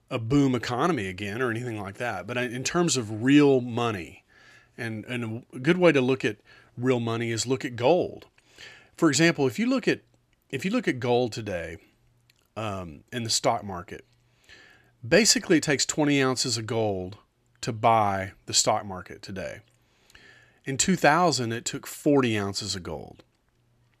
a boom economy again, or anything like that. But in terms of real money, and, and a good way to look at real money is look at gold. For example, if you look at if you look at gold today um, in the stock market, basically it takes twenty ounces of gold to buy the stock market today. In two thousand, it took forty ounces of gold.